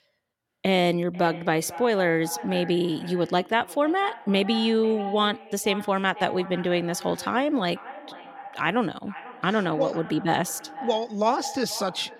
and you're bugged by spoilers, maybe you would like that format. Maybe you want the same format that we've been doing this whole time. Like I don't know. I don't know well, what would be best. Well, Lost is such